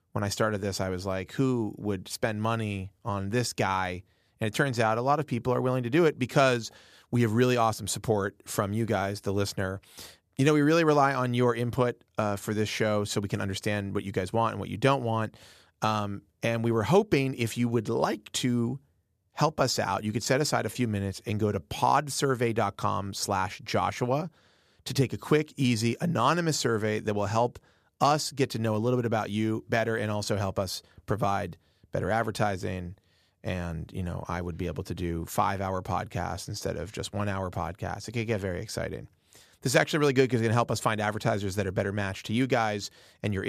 When I started this, I was like, "Who would spend money on this guy?" And it turns out a lot of people are willing to do it because we have really awesome support from you guys, the listener. You know, we really rely on your input uh, for this show so we can understand what you guys want and what you don't want. Um, and we were hoping if you would like to. Help us out. You could set aside a few minutes and go to podsurvey.com slash Joshua to take a quick, easy, anonymous survey that will help us get to know a little bit about you better and also help us provide better advertising. And, you know, I would be able to do five hour podcasts instead of just one hour podcasts. It could get very exciting. This is actually really good because it's going to help us find advertisers that are better matched to you guys and your